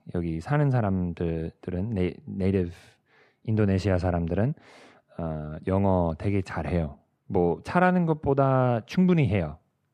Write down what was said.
여기 사는 사람들들은 네이티브 인도네시아 사람들은 어, 영어 되게 잘 해요. 뭐 차라는 것보다 충분히 해요.